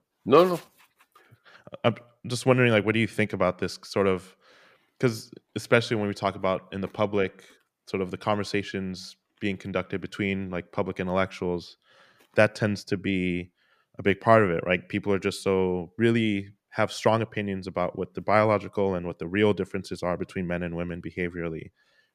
No, no. I'm, just wondering like what do you think about this sort of because especially when we talk about in the public sort of the conversations being conducted between like public intellectuals that tends to be a big part of it right people are just so really have strong opinions about what the biological and what the real differences are between men and women behaviorally